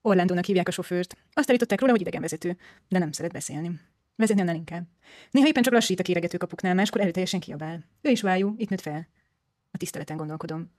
Orlandónak hívják a sofőrt. Azt elították róla, hogy idegen vezető, de nem szeret beszélni. Vezetni annál inkább. Néha éppen csak lassít a kéregető kapuknál, máskor előteljesen kiabál. Ő is vájú, itt nőtt fel a tiszteleten gondolkodom.